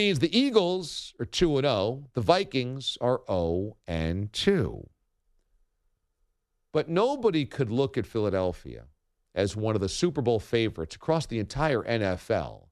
the Eagles are 2 0, oh, the Vikings are 0 oh and 2. But nobody could look at Philadelphia as one of the Super Bowl favorites across the entire NFL.